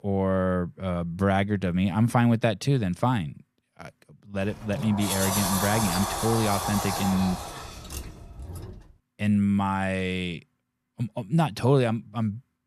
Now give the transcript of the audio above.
or uh, braggart of me, I'm fine with that too. Then fine, uh, let it. Let me be arrogant and bragging. I'm totally authentic and. In my not totally, I'm I'm